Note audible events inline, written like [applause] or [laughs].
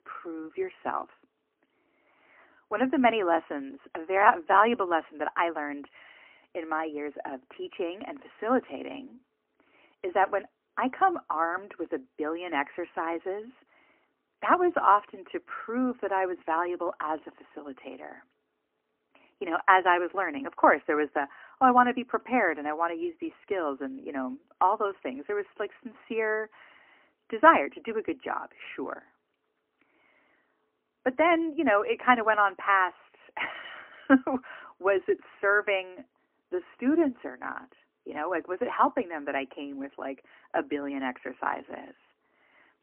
prove yourself? One of the many lessons, a very valuable lesson that I learned in my years of teaching and facilitating, is that when I come armed with a billion exercises, that was often to prove that i was valuable as a facilitator. you know, as i was learning. of course, there was the oh, i want to be prepared and i want to use these skills and, you know, all those things. there was like sincere desire to do a good job, sure. but then, you know, it kind of went on past [laughs] was it serving the students or not? you know, like was it helping them that i came with like a billion exercises?